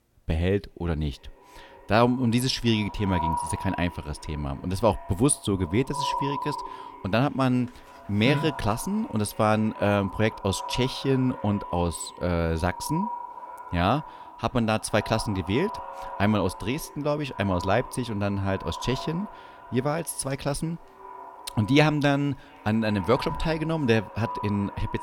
behält oder nicht. Da um dieses schwierige Thema ging, es ist ja kein einfaches Thema. Und das war auch bewusst so gewählt, dass es schwierig ist. Und dann hat man mehrere Klassen und das war ein äh, Projekt aus Tschechien und aus äh, Sachsen. Ja, hat man da zwei Klassen gewählt. Einmal aus Dresden, glaube ich, einmal aus Leipzig und dann halt aus Tschechien. Jeweils zwei Klassen. Und die haben dann an einem Workshop teilgenommen, der hat in, ich habe